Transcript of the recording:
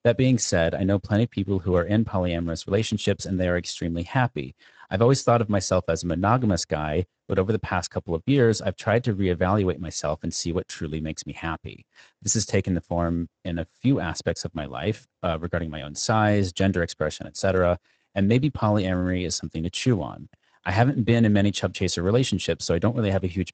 that being said i know plenty of people who are in polyamorous relationships and they are extremely happy i've always thought of myself as a monogamous guy but over the past couple of years i've tried to reevaluate myself and see what truly makes me happy this has taken the form in a few aspects of my life uh, regarding my own size gender expression etc and maybe polyamory is something to chew on I haven't been in many Chub Chaser relationships, so I don't really have a huge